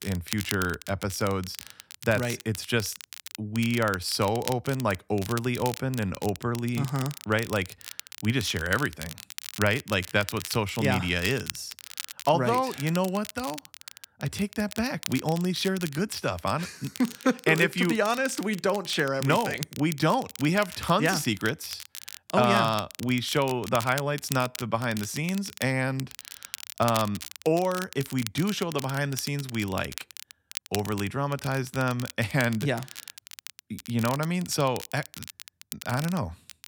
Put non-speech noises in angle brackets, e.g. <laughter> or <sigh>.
in future episodes. That's right, it's just we are so open, like overly open and overly, uh-huh. right, like we just share everything, right? Like that's what social yeah. media is. Although right. you know what though, I take that back. We only share the good stuff, To <laughs> And if, <laughs> if you to be honest, we don't share everything. No, we don't. We have tons yeah. of secrets. Oh uh, yeah. We show the highlights, not the behind the scenes, and um, or if we do show the behind the scenes, we like overly dramatize them. And yeah, you know what I mean. So I, I don't know.